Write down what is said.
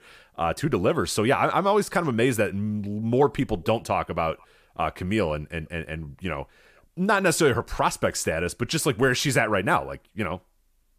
uh, to deliver. So yeah, I'm always kind of amazed that more people don't talk about uh, Camille and and and you know not necessarily her prospect status, but just like where she's at right now. Like you know,